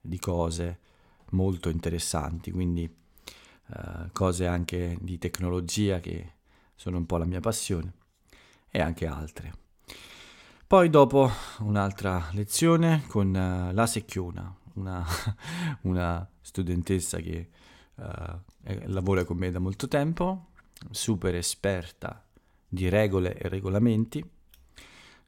di cose molto interessanti, quindi eh, cose anche di tecnologia che sono un po' la mia passione e anche altre. Poi dopo un'altra lezione con eh, la secchiuna. Una, una studentessa che uh, lavora con me da molto tempo, super esperta di regole e regolamenti.